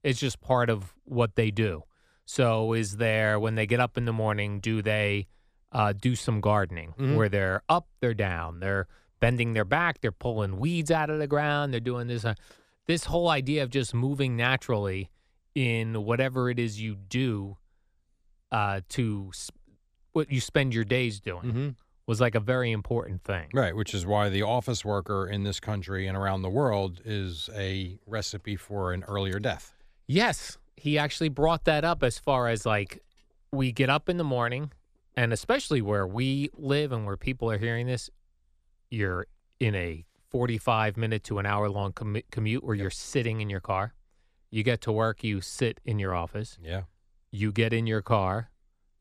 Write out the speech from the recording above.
it's just part of what they do so, is there when they get up in the morning, do they uh, do some gardening mm-hmm. where they're up, they're down, they're bending their back, they're pulling weeds out of the ground, they're doing this? Uh, this whole idea of just moving naturally in whatever it is you do uh, to sp- what you spend your days doing mm-hmm. was like a very important thing. Right, which is why the office worker in this country and around the world is a recipe for an earlier death. Yes. He actually brought that up. As far as like, we get up in the morning, and especially where we live and where people are hearing this, you're in a forty-five minute to an hour long com- commute, where yep. you're sitting in your car. You get to work, you sit in your office. Yeah. You get in your car,